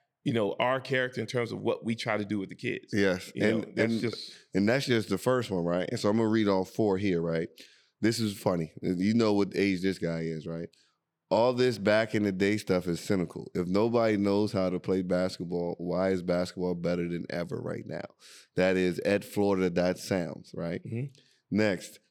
you know our character in terms of what we try to do with the kids. Yes, you know, and that's and, just- and that's just the first one, right? And so I'm gonna read all four here, right? This is funny. You know what age this guy is, right? All this back in the day stuff is cynical. If nobody knows how to play basketball, why is basketball better than ever right now? That is at Florida. That sounds right. Mm-hmm. Next,